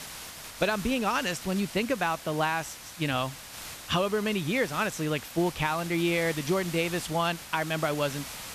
But I'm being honest. When you think about the last, you know, however many years, honestly, like full calendar year, the Jordan Davis one, I remember I wasn't